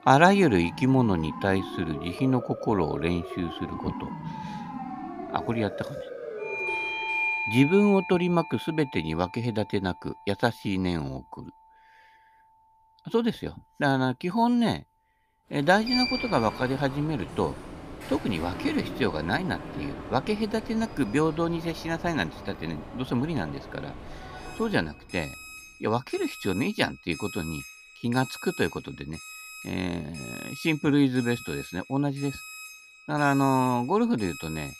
あらゆる生き物に対する慈悲の心を練習すること。あ、これやったかね。自分を取り巻くすべてに分け隔てなく優しい念を送る。そうですよ。だから基本ね、大事なことが分かり始めると、特に分ける必要がないなっていう、分け隔てなく平等に接しなさいなんて言ったってね、どうせ無理なんですから、そうじゃなくて、分ける必要ねえじゃんっていうことに気がつくということでね。えー、シンプルイズベストですね。同じです。だから、あのー、ゴルフで言うとね